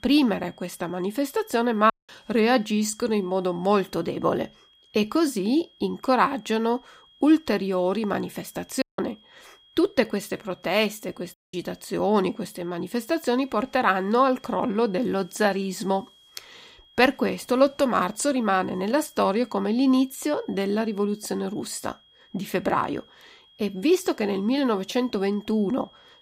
questa manifestazione, ma reagiscono in modo molto debole e così incoraggiano ulteriori manifestazioni. Tutte queste proteste, queste agitazioni, queste manifestazioni porteranno al crollo dello zarismo. Per questo l'8 marzo rimane nella storia come l'inizio della rivoluzione russa di febbraio e visto che nel 1921